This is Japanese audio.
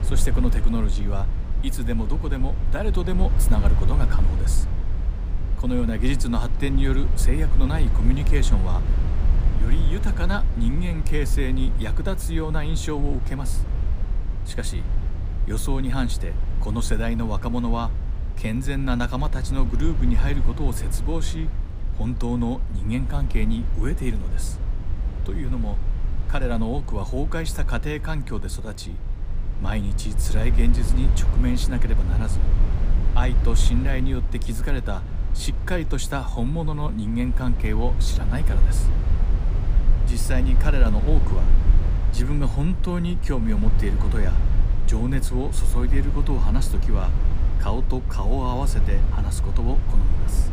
そしてこのテクノロジーはいつでもどこでも誰とでも繋がることが可能です。このような技術の発展による制約のないコミュニケーションは、より豊かな人間形成に役立つような印象を受けます。しかし、予想に反して、この世代の若者は、健全な仲間たちのグループに入ることを絶望し、本当の人間関係に飢えているのです。というのも、彼らの多くは崩壊した家庭環境で育ち、毎日辛い現実に直面しなければならず、愛と信頼によって築かれたしっかりとした本物の人間関係を知らないからです。実際に彼らの多くは自分が本当に興味を持っていることや情熱を注いでいることを話すときは顔と顔を合わせて話すことを好みます